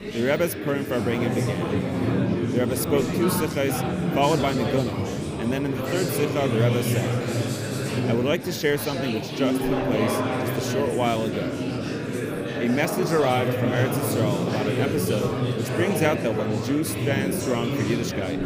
the Rebbe's Purim Farbringen began. The Rebbe spoke two sicha'is followed by nagunim, and then in the third sicha, the Rebbe said, I would like to share something which just took place just a short while ago. A message arrived from Eretz Israel about an episode which brings out that when a Jew stands strong for Yiddishkeit